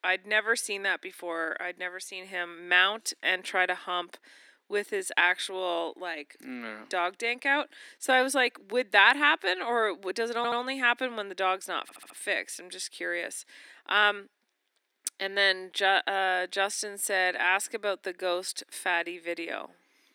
I'd never seen that before. I'd never seen him mount and try to hump with his actual like no. dog dank out. So I was like, "Would that happen, or does it only happen when the dog's not fixed?" I'm just curious. Um, and then Ju- uh, Justin said, "Ask about the ghost fatty video."